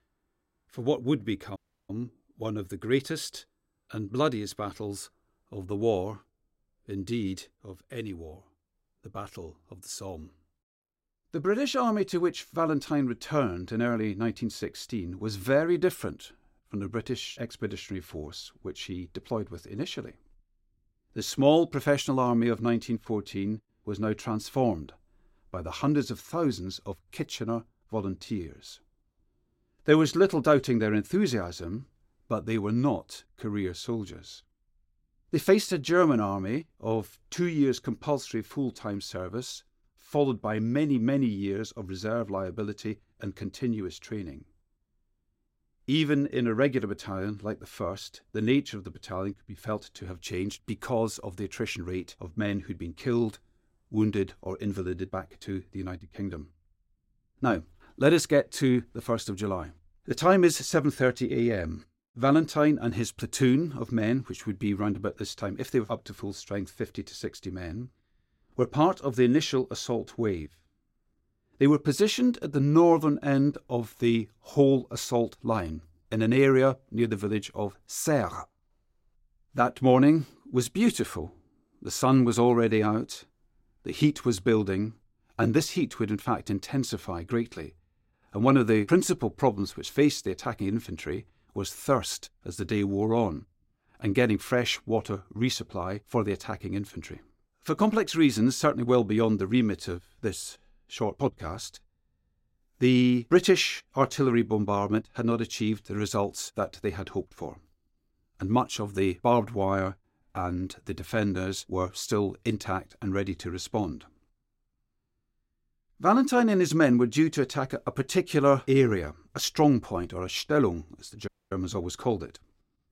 for what would become one of the greatest and bloodiest battles. Of the war, indeed of any war, the Battle of the Somme. The British army to which Valentine returned in early 1916 was very different from the British expeditionary force which he deployed with initially. The small professional army of 1914 was now transformed by the hundreds of thousands of Kitchener volunteers. There was little doubting their enthusiasm, but they were not career soldiers they faced a german army of two years' compulsory full-time service, followed by many, many years of reserve liability and continuous training. even in a regular battalion like the 1st, the nature of the battalion could be felt to have changed because of the attrition rate of men who'd been killed, wounded or invalided back to the united kingdom. now, let us get to the 1st of july. the time is 7.30am. Valentine and his platoon of men, which would be round about this time, if they were up to full strength, 50 to 60 men, were part of the initial assault wave. They were positioned at the northern end of the whole assault line, in an area near the village of Serres. That morning was beautiful. The sun was already out. The heat was building. And this heat would, in fact, intensify greatly. And one of the principal problems which faced the attacking infantry was thirst as the day wore on and getting fresh water resupply for the attacking infantry. For complex reasons, certainly well beyond the remit of this short podcast, the British artillery bombardment had not achieved the results that they had hoped for, and much of the barbed wire and the defenders were still intact and ready to respond. Valentine and his men were due to attack a, a particular area, a strong point, or a Stellung, as the Germans always called it.